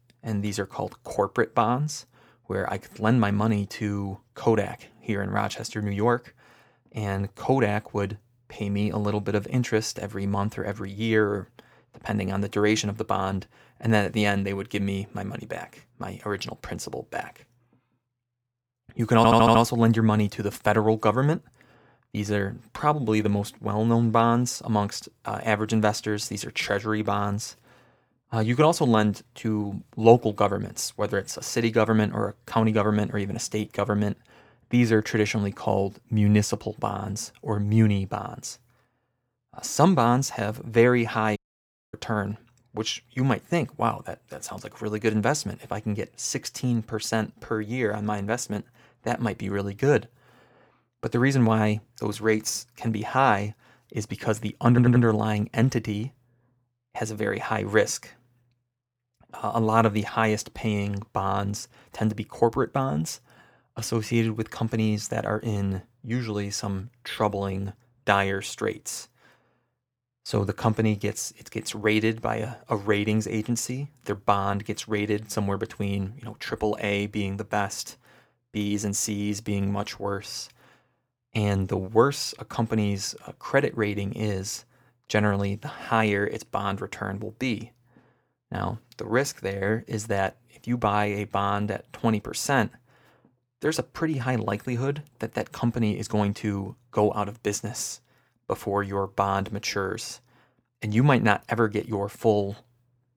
And these are called corporate bonds, where I could lend my money to Kodak here in Rochester, New York. And Kodak would pay me a little bit of interest every month or every year, depending on the duration of the bond. And then at the end, they would give me my money back, my original principal back. You can also lend your money to the federal government. These are probably the most well known bonds amongst uh, average investors. These are treasury bonds. Uh, you could also lend to local governments, whether it's a city government or a county government or even a state government. These are traditionally called municipal bonds or muni bonds. Uh, some bonds have very high return, which you might think, wow, that, that sounds like a really good investment. If I can get 16% per year on my investment, that might be really good. But the reason why those rates can be high is because the underlying entity has a very high risk. A lot of the highest-paying bonds tend to be corporate bonds, associated with companies that are in usually some troubling, dire straits. So the company gets it gets rated by a, a ratings agency. Their bond gets rated somewhere between you know triple A being the best, Bs and Cs being much worse. And the worse a company's credit rating is, generally, the higher its bond return will be. Now. The risk there is that if you buy a bond at 20%, there's a pretty high likelihood that that company is going to go out of business before your bond matures. And you might not ever get your full uh,